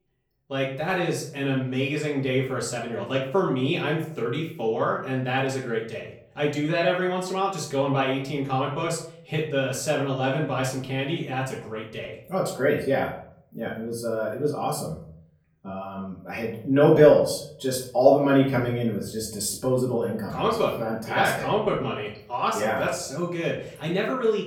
like that is an amazing day for a seven year old like for me, I'm thirty four and that is a great day. I do that every once in a while, just go and buy eighteen comic books, hit the seven eleven, buy some candy. That's a great day. Oh, it's great. yeah, yeah it was uh it was awesome. Um, I had no bills. Just all the money coming in was just disposable income. Comic book, fantastic! Yeah, comic book yeah. money, awesome. Yeah. That's so good. I never really